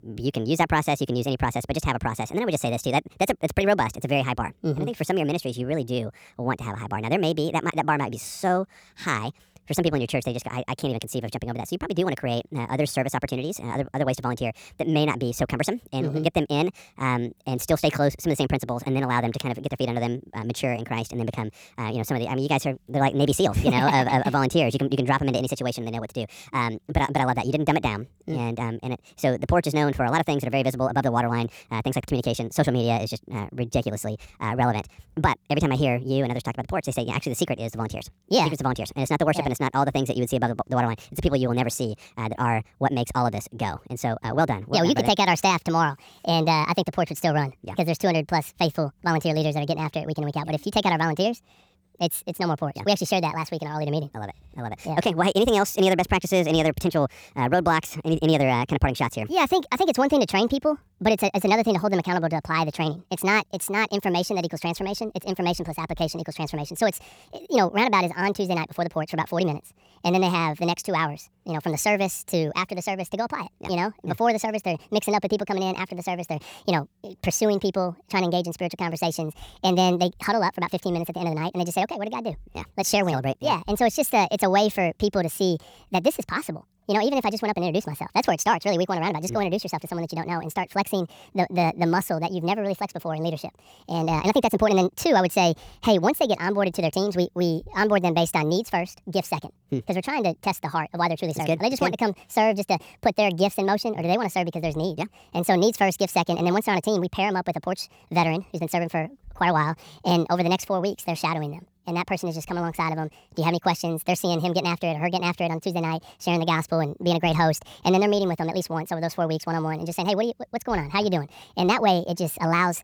you can use that process you can use any process but just have a process and then I would just say this to you that that's a it's pretty robust it's a very high bar mm-hmm. and I think for some of your ministries you really do want to have a high bar now there may be that might, that bar might be so high for some people in your church they just go, I, I can't even conceive of jumping over that so you probably do want to create uh, other service opportunities uh, other other ways to volunteer that may not be so cumbersome and mm-hmm. get them in um, and still stay close some of the same principles and then allow them to kind of get their feet under them uh, mature in christ and then become uh, you know some of the i mean you guys are they're like navy seals you know of, of, of volunteers you can you can drop them into any situation and they know what to do um, but I, but i love that you didn't dumb it down mm. and um, and it so the porch is known for a lot of things that are very visible above the waterline uh, things like the communication social media is just uh, ridiculously uh, relevant but every time I hear you and others talk about the porch, they say, "Yeah, actually, the secret is the volunteers." Yeah, secrets the volunteers, and it's not the worship, yeah. and it's not all the things that you would see above the water line. It's the people you will never see uh, that are what makes all of this go. And so, uh, well done. Well yeah, done, well, you brother. could take out our staff tomorrow, and uh, I think the porch would still run. Yeah, because there's 200 plus faithful volunteer leaders that are getting after it week in and week out. Yeah. But if you take out our volunteers, it's it's no more porch. Yeah. we actually shared that last week in our all leader meeting. I love it. I love it. Yeah. Okay. Well, hey, Anything else? Any other best practices? Any other potential uh, roadblocks? Any any other uh, kind of parting shots here? Yeah, I think I think it's one thing to train people, but it's a, it's another thing to hold them accountable to apply the training. It's not it's not information that equals transformation. It's information plus application equals transformation. So it's, you know, roundabout is on Tuesday night before the porch for about forty minutes, and then they have the next two hours you know from the service to after the service to go apply it yeah. you know yeah. before the service they're mixing up with people coming in after the service they're you know pursuing people trying to engage in spiritual conversations and then they huddle up for about 15 minutes at the end of the night and they just say okay what did God do yeah let's share win celebrate yeah. yeah and so it's just a it's a way for people to see that this is possible you know, even if I just went up and introduced myself, that's where it starts really week one around about just mm-hmm. go introduce yourself to someone that you don't know and start flexing the, the, the muscle that you've never really flexed before in leadership. And, uh, and I think that's important. And then two, I would say, hey, once they get onboarded to their teams, we, we onboard them based on needs first, gifts second. Because we're trying to test the heart of why they're truly serving. That's good. Are they just That's wanting good. to come serve just to put their gifts in motion? Or do they want to serve because there's need? Yeah. And so, needs first, gifts second. And then, once they're on a team, we pair them up with a porch veteran who's been serving for quite a while. And over the next four weeks, they're shadowing them. And that person is just coming alongside of them. Do you have any questions? They're seeing him getting after it or her getting after it on a Tuesday night, sharing the gospel and being a great host. And then they're meeting with them at least once over those four weeks, one on one, and just saying, "Hey, what are you what's going on? How are you doing?" And that way, it just allows